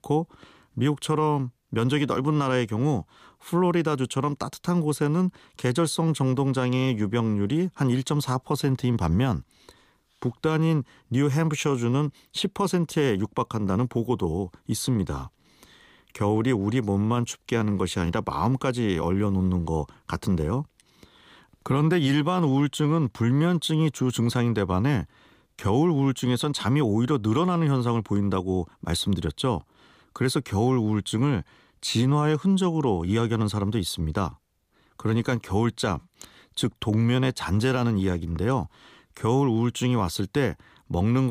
미국처럼 면적이 넓은 나라의 경우, 플로리다주처럼 따뜻한 곳에는 계절성 정동장애의 유병률이 한 1.4%인 반면, 북단인 뉴햄프셔주는 10%에 육박한다는 보고도 있습니다. 겨울이 우리 몸만 춥게 하는 것이 아니라 마음까지 얼려놓는 것 같은데요. 그런데 일반 우울증은 불면증이 주 증상인데 반해 겨울 우울증에선 잠이 오히려 늘어나는 현상을 보인다고 말씀드렸죠. 그래서 겨울 우울증을 진화의 흔적으로 이야기하는 사람도 있습니다. 그러니까 겨울잠, 즉, 동면의 잔재라는 이야기인데요. 겨울 우울증이 왔을 때 먹는